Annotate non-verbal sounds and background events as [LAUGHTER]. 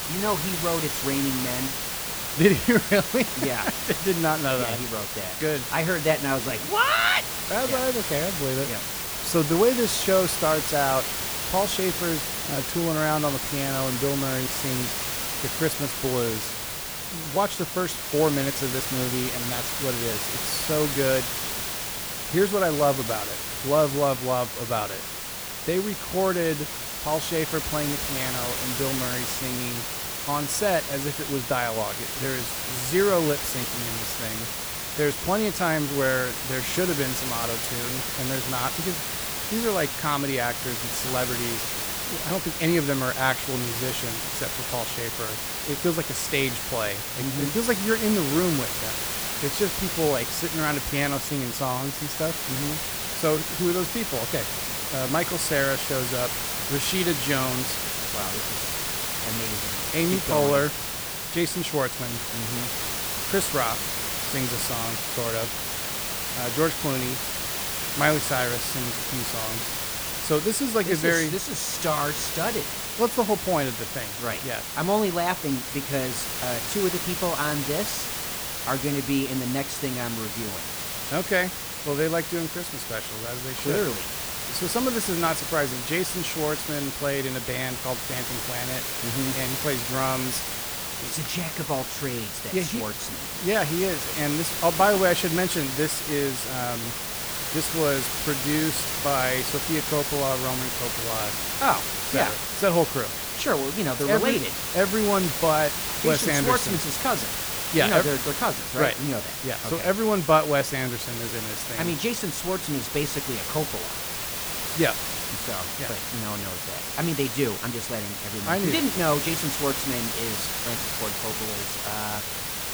you know he wrote it's raining men did he really? Yeah. [LAUGHS] Did not know that. Yeah, he wrote that. Good. I heard that and I was like, what? I, yeah. I'm Okay, I believe it. Yeah. So the way this show starts out, Paul Schaefer's uh, tooling around on the piano and Bill Murray sings the Christmas blues. You watch the first four minutes of this movie and that's what it is. It's so good. Here's what I love about it. Love, love, love about it. They recorded Paul Schaefer playing the piano and Bill Murray singing... On set as if it was dialogue. There is zero lip syncing in this thing. There's plenty of times where there should have been some auto tune and there's not because these are like comedy actors and celebrities. I don't think any of them are actual musicians except for Paul Schaefer. It feels like a stage play. Like mm-hmm. it feels like you're in the room with them. It's just people like sitting around a piano singing songs and stuff. Mm-hmm. So who are those people? Okay. Uh, Michael Sarah shows up. Rashida Jones. Wow, this is. Amazing. Amy Keep Poehler, going. Jason Schwartzman, mm-hmm. Chris Rock sings a song, sort of. Uh, George Clooney, Miley Cyrus sings a few songs. So this is like this a very is, this is star studded. What's the whole point of the thing? Right. Yeah. I'm only laughing because uh, two of the people on this are going to be in the next thing I'm reviewing. Okay. Well, they like doing Christmas specials as they Clearly. should. Clearly. So some of this is not surprising. Jason Schwartzman played in a band called Phantom Planet mm-hmm. and he plays drums. He's a jack of all trades that yeah, Schwartzman. He, yeah, he is. And this oh, by the way, I should mention this is um, this was produced by Sophia Coppola, Roman Coppola. Oh, et cetera. Yeah. It's that whole crew. Sure, well, you know, they're every, related. Everyone but Jason Schwartzman's his cousin. Yeah, you know, ev- they're they're cousins, right? right? You know that. Yeah. Okay. So everyone but Wes Anderson is in this thing. I mean Jason Schwartzman is basically a coppola. Yeah. So yeah. but you know knows that. I mean they do. I'm just letting everyone know. If you didn't know, Jason Schwartzman is Francis Ford Coppola's uh,